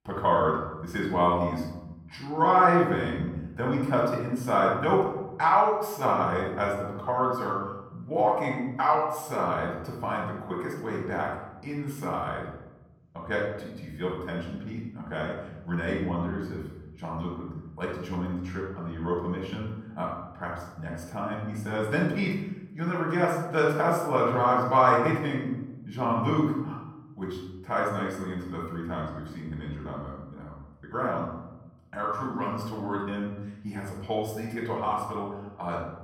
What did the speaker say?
Picard. This is while he's driving then we cut to inside nope outside as the Picards are walking outside to find the quickest way back inside okay do, do you feel the tension pete okay Renee wonders if jean-luc would like to join the trip on the europa mission uh, perhaps next time he says then pete you'll never guess the tesla drives by hitting jean-luc which ties nicely into the three times that we've seen him injured on the you know the ground our crew runs toward him he has a pulse they Need to get to a hospital uh,